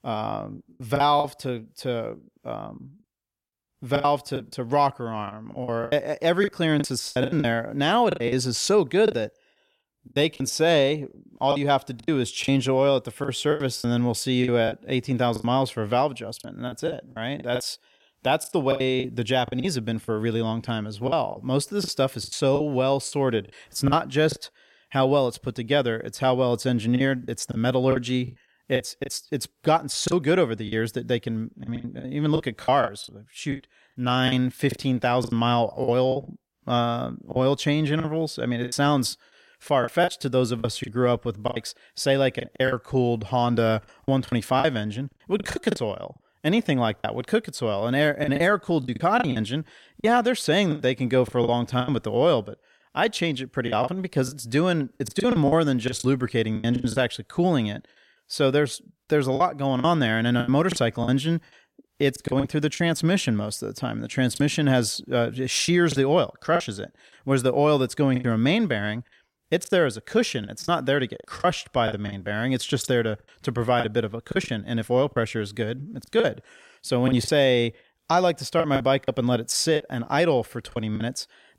um, valve to, to um, valve to, to rocker arm or a- every clearance is set in there. Nowadays is so good that. They can say all you have to do is change the oil at the first service, and then we'll see you at eighteen thousand miles for a valve adjustment, and that's it, right? That's that's the way the Japanese have been for a really long time as well. Most of this stuff is so well sorted; it's not just how well it's put together, it's how well it's engineered. It's the metallurgy. It's it's it's gotten so good over the years that they can. I mean, even look at cars. Shoot, nine, 15,000 mile oil uh, oil change intervals. I mean, it sounds far-fetched to those of us who grew up with bikes say like an air-cooled Honda 125 engine it would cook its oil anything like that would cook its oil An air an air-cooled Ducati engine yeah they're saying that they can go for a long time with the oil but I change it pretty often because it's doing it's doing more than just lubricating the engine it's actually cooling it so there's there's a lot going on there and in a motorcycle engine it's going through the transmission most of the time the transmission has uh, shears the oil crushes it whereas the oil that's going through a main bearing, it's there as a cushion it's not there to get crushed by the main bearing it's just there to, to provide a bit of a cushion and if oil pressure is good, it's good. So when you say I like to start my bike up and let it sit and idle for 20 minutes,